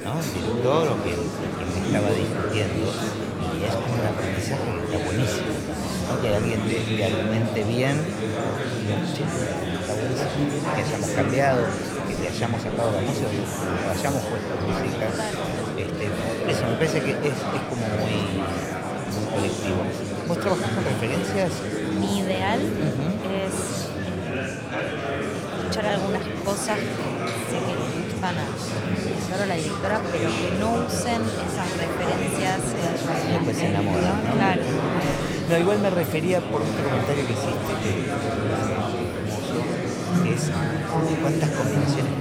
¿no? El director o quien, quien me estaba discutiendo. Y es como un aprendizaje que está buenísimo también, sí. ¿no? Que alguien te, te argumente bien y diga, che, está buenísimo. Que hayamos cambiado, que le hayamos sacado la música o, o, o hayamos puesto música. Total. Este, por eso, me parece que es, es como muy, muy colectivo. ¿Vos trabajás con referencias? Mi ideal uh-huh. es... Eh escuchar algunas cosas que sé que le gustan a, a, al director o a la directora, pero que no usen esas referencias. Eh, en Porque la después ferie, se enamoran. ¿no? ¿no? Claro. no, igual me refería por este comentario que hiciste, que, que me parece hermoso, que es cuántas combinaciones